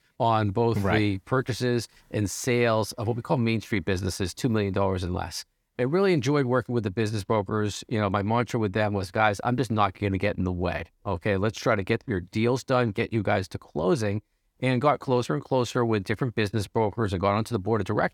on both right. the purchases and sales of what we call Main Street businesses, $2 million and less. I really enjoyed working with the business brokers. You know, my mantra with them was guys, I'm just not gonna get in the way. Okay, let's try to get your deals done, get you guys to closing, and got closer and closer with different business brokers and got onto the board of